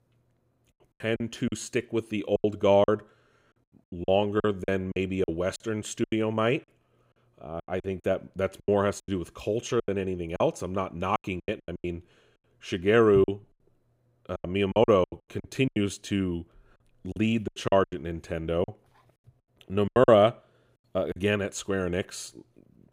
tend to stick with the old guard longer than maybe a western studio might uh, i think that that's more has to do with culture than anything else i'm not knocking it i mean shigeru uh, Miyamoto continues to lead the charge at Nintendo. Nomura, uh, again at Square Enix,